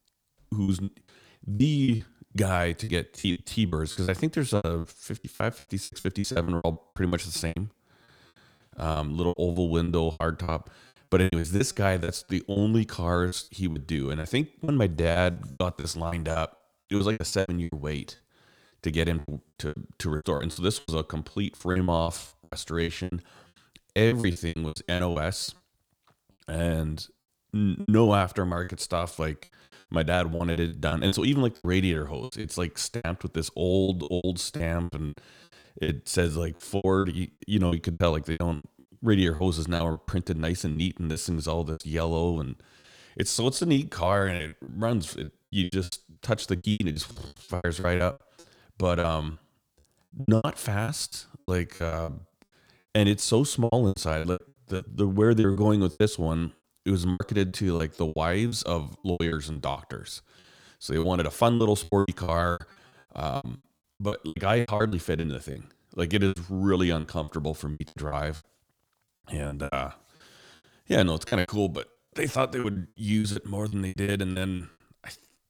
who's the guy to get t-birds t- because i think there's a 55 56 57 are all pretty much the same Um, little oval window hardtop but anyways this guy that's the only cars he would do and i think when my dad got this lined up it was like a seven year wait to get him to to to restore, and so this was a complete frame off restoration. Everything was NOS, and n- no aftermarket stuff. Like my dad wanted it done, and so even like the radiator hose, it's like stamped with this old old stamp, and it says like Ford. You, you know, you could tell like they don't radiator hoses now are printed nice and neat, and this thing's all this yellow, and it's so it's a neat car, and it runs. It, you just touch the key, and it just fires right up. But um not fast. Like uh, and it's so small inside, like the, the where they were going with this one, it was marketed to like the wives of lawyers and doctors. So they wanted a fun little sporty car. Um, but like I hardly fit into the thing. Like it is really uncomfortable for me to drive. And uh yeah, no, it's kind of cool, but they thought they would use it more than they did and then